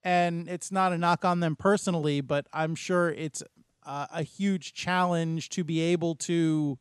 And it's not a knock on them personally, but I'm sure it's uh, a huge challenge to be able to